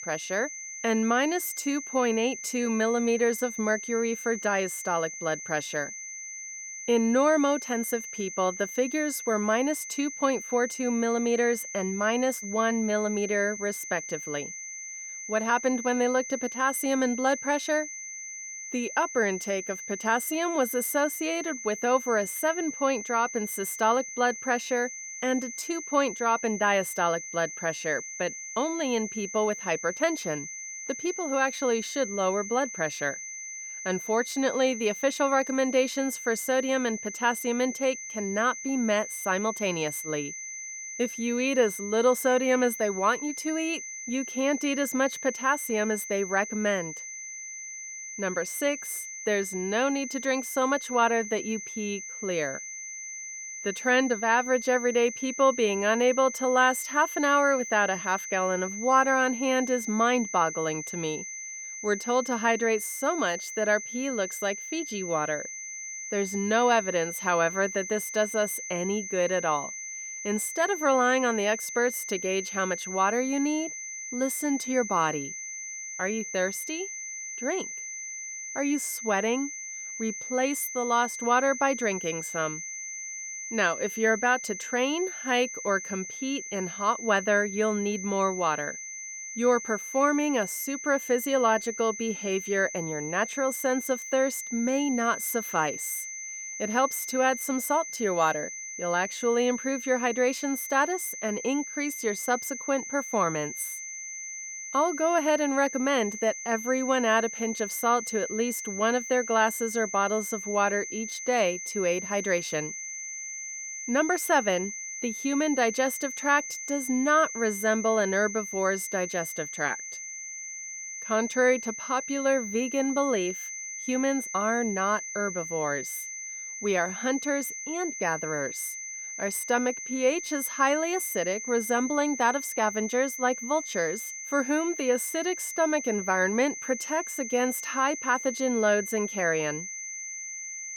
pressure and minus 2.82 millimeters of mercury for diastolic blood pressure. In normotensive people, the figures were minus 2.42 millimeters and minus 1 millimeter, respectively. What happened when they looked at potassium and blood pressure? The upper intake of potassium was associated with over a 7 point drop in systolic blood pressure and a 2 point drop in diastolic blood pressure, but only in people with hypertension, the people who actually should lower blood pressure. Unfortunately, the official recommendations for sodium and potassium intake cannot be met simultaneously. If you eat as little sodium as they want you to eat, you can't eat as much potassium as they recommend. Number six, there's no need to drink so much water that you pee clear. The trend of average everyday people being unable to last half an hour without a half gallon of water on hand is mind boggling to me. We're told to hydrate so much that our pee looks like Fiji water. There's no evidence, however, that this does us any good at all. Instead of relying on the experts to gauge how much water you need, listen to your body. Are you thirsty? Drink. Are you sweating? Replace the lost water by drinking some. Now, if you're about to train, hike, or compete in hot weather, you'll need more water. You're performing a supraphysiological behavior, and your natural sense of thirst may not suffice. It helps to add some salt to your water. You'll actually improve your hydration status and increase your subsequent performance. I'll go ahead and recommend that everyone add a pinch of salt to at least one of their glasses or bottles of water each day to aid hydration. Number seven, the human digestive tract does not resemble an herbivore's digestive tract. Contrary to popular vegan belief, humans are not herbivores. We are hunters and gatherers. Our stomach pH is highly acidic, resembling that of scavengers like vultures, for whom the acidic stomach environment protects against high pathogen loads in carrion.